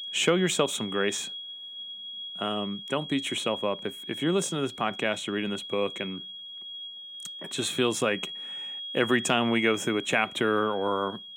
show yourself some grace. Um, don't beat yourself up. If if you're listening to this podcast or reading this book, and it just feels like every time we go through a chapter or